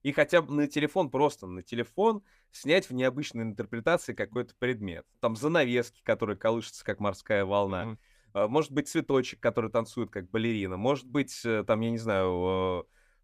и хотя бы на телефон, просто на телефон, снять в необычной интерпретации какой-то предмет. Там занавески, которые колышутся, как морская волна. Mm-hmm. Может быть, цветочек, который танцует, как балерина. Может быть, там, я не знаю